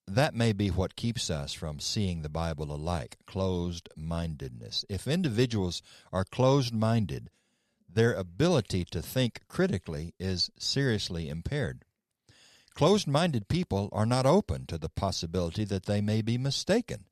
That may be what keeps us from seeing the Bible alike. Closed-mindedness. If individuals are closed-minded, their ability to think critically is seriously impaired. Closed minded people are not open to the possibility that they may be mistaken